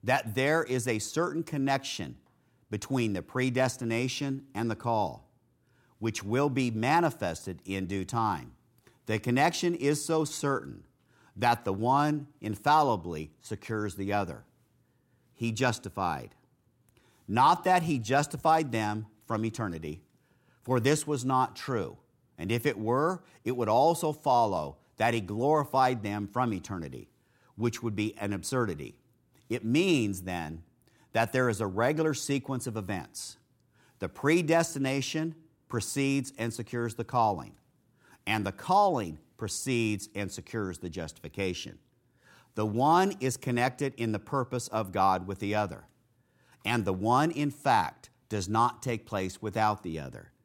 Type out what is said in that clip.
that there is a certain connection between the predestination and the call, which will be manifested in due time. The connection is so certain that the one infallibly secures the other. He justified. Not that He justified them from eternity, for this was not true. And if it were, it would also follow that He glorified them from eternity which would be an absurdity it means then that there is a regular sequence of events the predestination precedes and secures the calling and the calling precedes and secures the justification the one is connected in the purpose of god with the other and the one in fact does not take place without the other